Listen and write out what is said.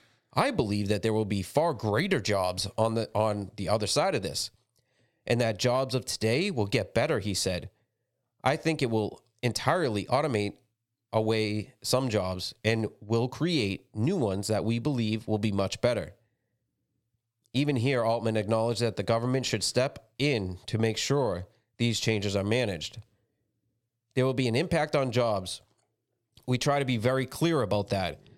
I believe that there will be far greater jobs on the on the other side of this, and that jobs of today will get better," he said. I think it will entirely automate away some jobs and will create new ones that we believe will be much better. even here Altman acknowledged that the government should step in to make sure these changes are managed. there will be an impact on jobs. we try to be very clear about that,